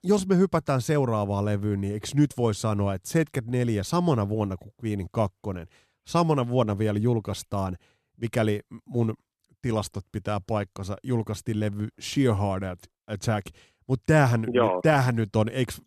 jos me hypätään seuraavaan levyyn, niin eikö nyt voi sanoa, että 74, samana vuonna kuin Queenin kakkonen, samana vuonna vielä julkaistaan, mikäli mun tilastot pitää paikkansa, julkaistiin levy Sheer Heart Attack, mutta tämähän, tämähän nyt on, eikö